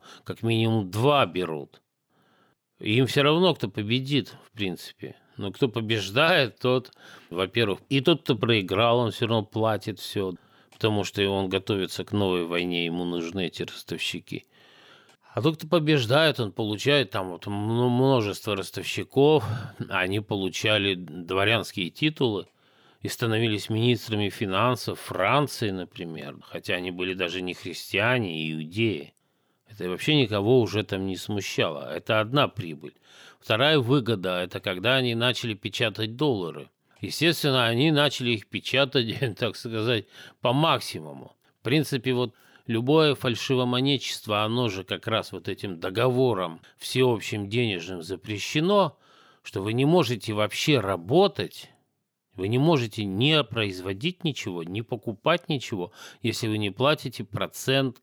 как минимум два берут. им все равно кто победит, в принципе. Но кто побеждает, тот, во-первых, и тот, кто проиграл, он все равно платит все. Потому что он готовится к новой войне, ему нужны эти ростовщики. А тот, кто побеждает, он получает там вот множество ростовщиков, они получали дворянские титулы, и становились министрами финансов Франции, например, хотя они были даже не христиане, а не и иудеи. Это вообще никого уже там не смущало. Это одна прибыль, вторая выгода – это когда они начали печатать доллары. Естественно, они начали их печатать, так сказать, по максимуму. В принципе, вот любое фальшивомонечество, оно же как раз вот этим договором всеобщим денежным запрещено, что вы не можете вообще работать. Вы не можете не ни производить ничего, не ни покупать ничего, если вы не платите процент